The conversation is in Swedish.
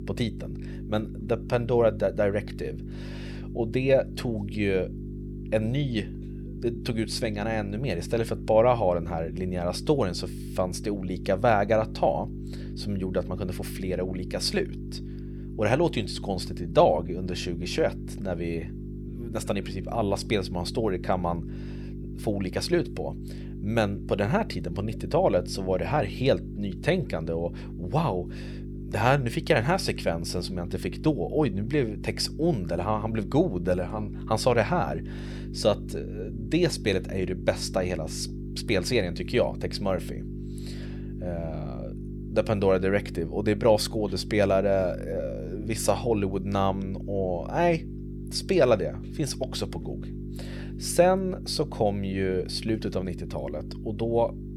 på titeln. Men The Pandora Di- Directive. Och det tog ju en ny, det tog ut svängarna ännu mer. Istället för att bara ha den här linjära storyn så fanns det olika vägar att ta som gjorde att man kunde få flera olika slut. Och det här låter ju inte så konstigt idag under 2021 när vi nästan i princip alla spel som har story kan man få olika slut på. Men på den här tiden, på 90-talet, så var det här helt nytänkande. Och wow, det här, nu fick jag den här sekvensen som jag inte fick då. Oj, nu blev Tex ond, eller han, han blev god, eller han, han sa det här. Så att det spelet är ju det bästa i hela spelserien, tycker jag. Tex Murphy. Uh, The Pandora Directive. Och det är bra skådespelare, uh, vissa Hollywood-namn. Och nej, eh, spela det. Finns också på Google. Sen så kom ju slutet av 90-talet och då